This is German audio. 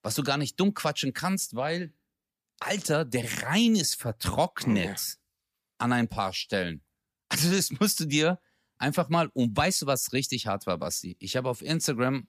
was du gar nicht dumm quatschen kannst, weil, Alter, der Rhein ist vertrocknet an ein paar Stellen. Also das musst du dir einfach mal, und weißt du, was richtig hart war, Basti? Ich habe auf Instagram